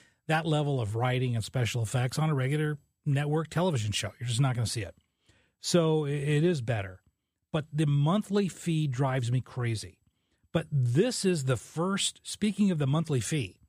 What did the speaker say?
that level of writing and special effects on a regular network television show. You're just not going to see it. So it is better. But the monthly fee drives me crazy. But this is the first, speaking of the monthly fee.